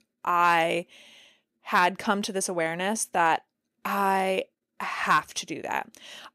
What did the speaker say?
I had come to this awareness that. I have to do that.